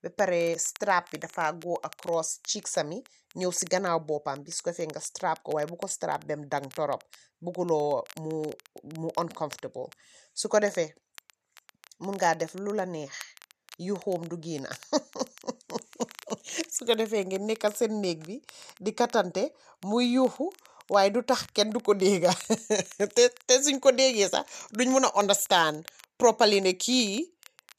be strap bi dafa go across cheek sami ñow si ganaaw boppaam bi su ko defee nga strap ko waaye bu ko strap dem dang torop bugulooo mu mu uncomfortable su ko defee mun nga def lu neex yuuxuom du ginna su ko defee nga nekka seen néeg bi di kattante muy yuuxu waaye du tax ken du ko déega te, te suñ ko déggee sax duñ mun a onderstand propaline kiii